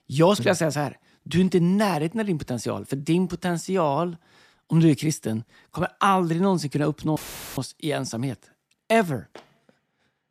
Jag skulle mm. jag säga så här, du är inte i närheten din potential, för din potential om du är kristen, kommer aldrig någonsin kunna uppnås i ensamhet. Ever!